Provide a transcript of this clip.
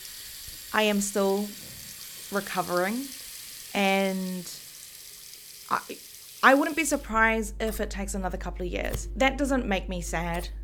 I am still recovering and I I wouldn't be surprised if it takes another couple of years. That doesn't make me sad.